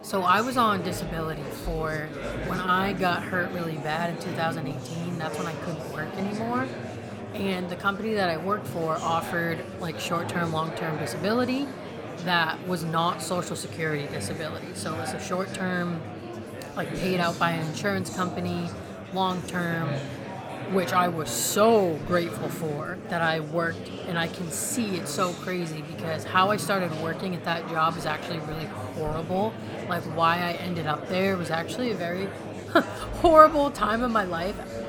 so, I was on disability for when I got hurt really bad in 2018, that's when I couldn't work anymore. And the company that I worked for offered like short term, long term disability that was not social security disability so it was a short term like paid out by an insurance company long term which i was so grateful for that i worked and i can see it's so crazy because how i started working at that job is actually really horrible like why i ended up there was actually a very horrible time of my life